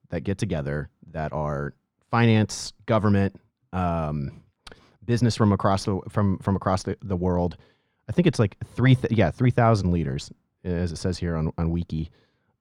that get together that are finance, government, um, business from across the, from from across the, the world. I think it's like three th- yeah 3,000 leaders as it says here on, on wiki